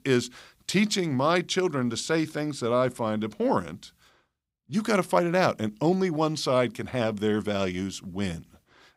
is teaching my children to say things that I find abhorrent, you've got to fight it out, and only one side can have their values win